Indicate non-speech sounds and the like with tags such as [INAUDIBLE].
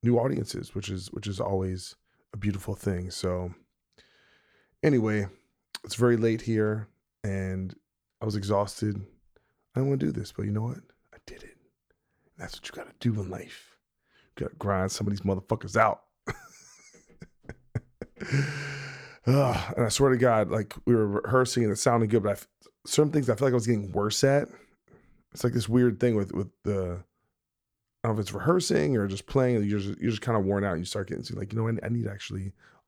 new audiences, which is which is always a beautiful thing. So, anyway, it's very late here, and I was exhausted. I don't want to do this, but you know what? I did it. And that's what you gotta do in life. You gotta grind some of these motherfuckers out. [LAUGHS] uh, and I swear to God, like we were rehearsing and it sounded good, but I f- certain things I feel like I was getting worse at. It's like this weird thing with with the I don't know if it's rehearsing or just playing. You're just, you're just kind of worn out. and You start getting so like you know I need actually